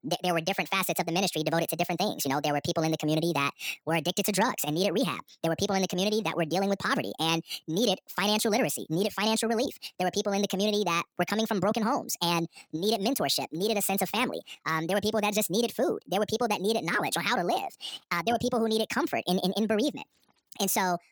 there were different facets of the ministry devoted to different things. You know, there were people in the community that were addicted to drugs and needed rehab. There were people in the community that were dealing with poverty and needed financial literacy, needed financial relief. There were people in the community that were coming from broken homes and needed mentorship, needed a sense of family. Um, there were people that just needed food. There were people that needed knowledge on how to live. Uh, there were people who needed comfort in, in in bereavement and so